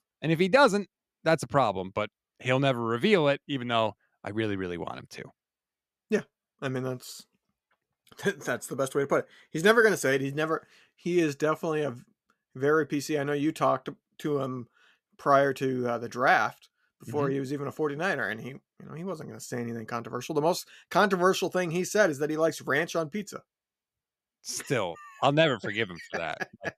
And if he doesn't, that's a problem, but he'll never reveal it even though I really really want him to. Yeah. I mean, that's that's the best way to put it. He's never going to say it. He's never he is definitely a very PC. I know you talked to, to him prior to uh, the draft before mm-hmm. he was even a 49er and he, you know, he wasn't going to say anything controversial. The most controversial thing he said is that he likes ranch on pizza. Still I'll never forgive him for that.